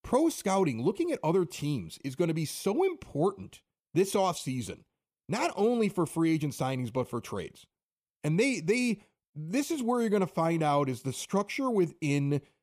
pro scouting, looking at other teams is going to be so important this off season, not only for free agent signings but for trades. And they they. This is where you're gonna find out is the structure within